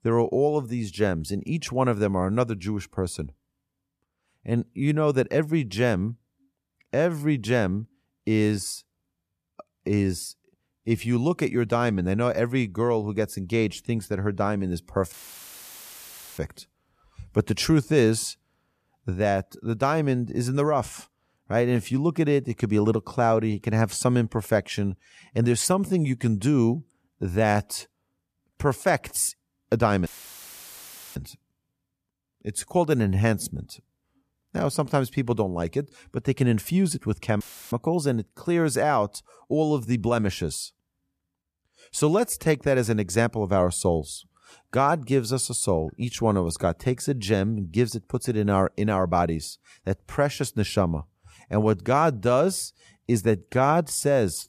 there are all of these gems, and each one of them are another Jewish person. And you know that every gem, every gem is is, if you look at your diamond, I know every girl who gets engaged thinks that her diamond is perfect. But the truth is that the diamond is in the rough. Right. And if you look at it, it could be a little cloudy. It can have some imperfection. And there's something you can do that perfects a diamond. It's called an enhancement. Now, sometimes people don't like it, but they can infuse it with chemicals and it clears out all of the blemishes. So let's take that as an example of our souls. God gives us a soul. Each one of us, God takes a gem, gives it, puts it in our, in our bodies, that precious neshama. And what God does is that God says